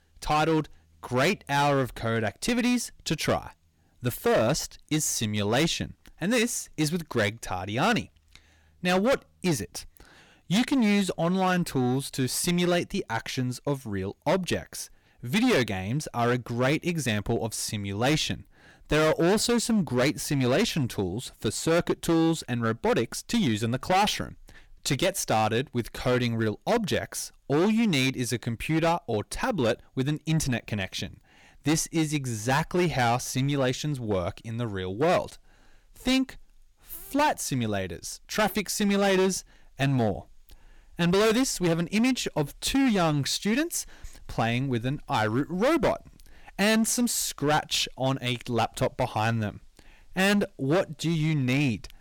titled Great Hour of Code Activities to Try. The first is simulation, and this is with Greg Tardiani. Now, what is it? You can use online tools to simulate the actions of real objects. Video games are a great example of simulation. There are also some great simulation tools for circuit tools and robotics to use in the classroom. To get started with coding real objects, all you need is a computer or tablet with an internet connection. This is exactly how simulations work in the real world. Think flight simulators, traffic simulators, and more. And below this, we have an image of two young students playing with an iRoot robot and some scratch on a laptop behind them. And what do you need?